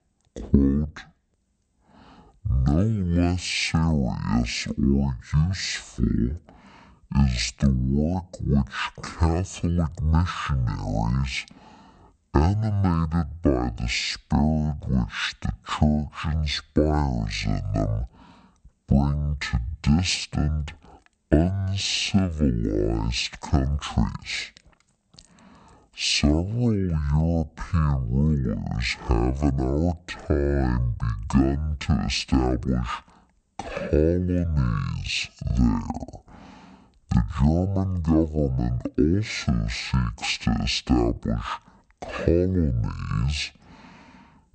quote, No less serious or useful is the work which Catholic missionaries, animated by the spirit which the Church inspires in them, bring to distant, uncivilized countries. Several European rulers have in our time begun to establish colonies there. The German government also seeks to establish colonies,